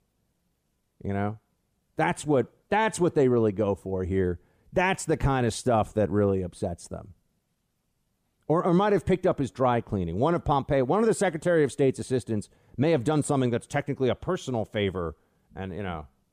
You know, that's what that's what they really go for here. That's the kind of stuff that really upsets them. Or, or might have picked up his dry cleaning. One of Pompeo, one of the Secretary of State's assistants. May have done something that's technically a personal favor and you